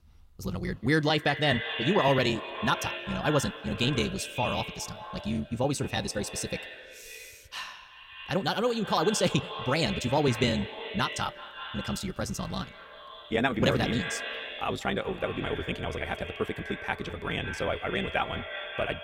I was living a weird, weird life back then, but you were already not top. You know, I wasn't. You know, game day was far off at this time. Like you you've always sort of had this very specific I don't not I don't know what you would call I wouldn't say brand, but you've always been not top when it comes to your presence online. Yeah, and that would be whatever more that me. means. I was trying to over that would be my overthinking. I was like I have to have the perfect complete package of a brand and so I, I ran with that one, but I